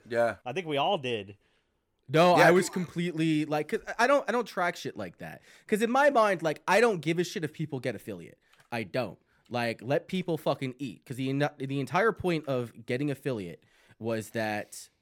Yeah. I think we all did. No, yeah. I was completely like cuz I don't I don't track shit like that. Cuz in my mind like I don't give a shit if people get affiliate. I don't. Like let people fucking eat cuz the the entire point of getting affiliate was that